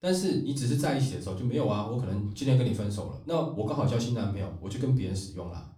但是你只是在一起的时候就没有啊。我可能今天跟你分手了，那我刚好交新男朋友，我就跟别人使用